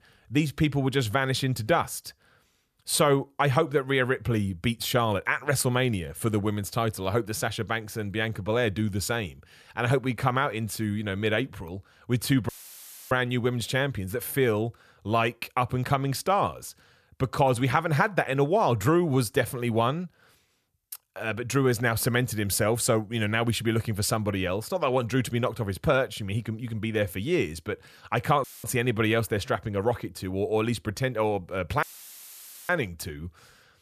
these people will just vanish into dust. So I hope that Rhea Ripley beats Charlotte at WrestleMania for the women's title. I hope that Sasha Banks and Bianca Belair do the same. And I hope we come out into, you know, mid-April with two brand new women's champions that feel like up-and-coming stars. Because we haven't had that in a while. Drew was definitely one. Uh, But Drew has now cemented himself, so you know now we should be looking for somebody else. Not that I want Drew to be knocked off his perch. I mean, he can you can be there for years, but I can't see anybody else they're strapping a rocket to, or or at least pretend or uh, planning to.